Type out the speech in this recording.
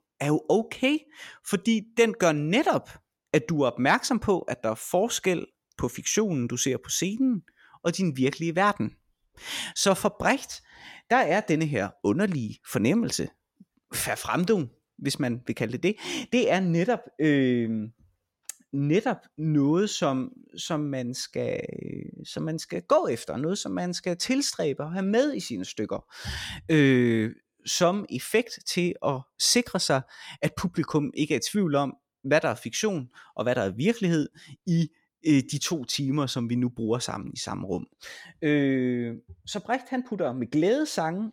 er jo okay, fordi den gør netop, at du er opmærksom på, at der er forskel på fiktionen, du ser på scenen, og din virkelige verden. Så for Brecht, der er denne her underlige fornemmelse, fremdue, hvis man vil kalde det det, det er netop, øh, netop noget, som som man, skal, som man skal gå efter, noget, som man skal tilstræbe og have med i sine stykker. Øh, som effekt til at sikre sig, at publikum ikke er i tvivl om, hvad der er fiktion og hvad der er virkelighed i. De to timer som vi nu bruger sammen I samme rum øh, Så Brecht han putter med glædesange